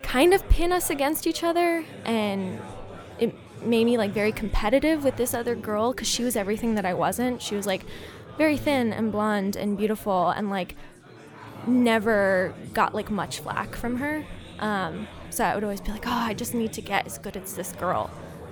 kind of pin us against each other and it made me like very competitive with this other girl because she was everything that i wasn't she was like very thin and blonde and beautiful and like never got like much flack from her um, so i would always be like oh i just need to get as good as this girl